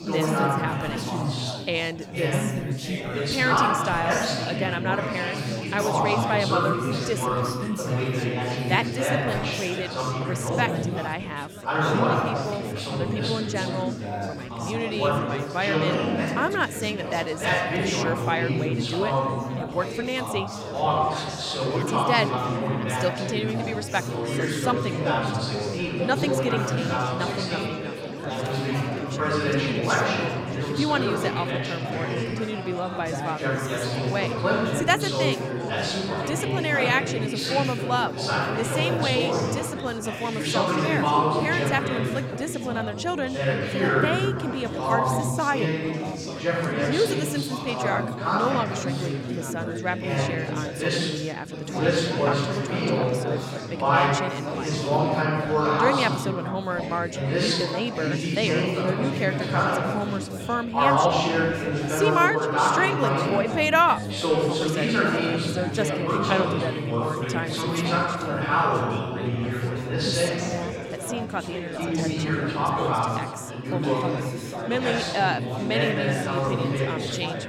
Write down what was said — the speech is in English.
that's happening and this parenting style again I'm not a parent I was raised by a mother who disciplined me that discipline created a respect that I have for elderly people for other people in general for my community for my environment I'm not saying that that is the sure-fired way to do it it worked for Nancy and Nancy's dead and I'm still continuing to be respectful so something worked Nothing's getting tamed. Nothing, nothing, nothing, Brooks told the publication. He'll continue to be strangled. If you want to use that awful term for it, he'll continue to be loved by his father in a specific way. See, that's the thing. Disciplinary action is a form of love. The same way discipline is a form of self care. Parents have to inflict discipline on their children so that they can be a part of society. News of the Simpsons patriarch no longer strangling his son was rapidly shared on social media after the 22, October 22 episode, McMansion and Wife. Premiered. During the episode, when Homer and Marge meet their neighbor, Thayer, their new character comments on Homer's firm handshake. See, Marge, strangling the boy paid off. Homer said during the episode, Just kidding, I don't do that anymore. Times have changed. Oh, he said that? That scene caught the internet's attention when it was posed to X, formerly Twitter. Mainly, uh, many have used the opinions on the change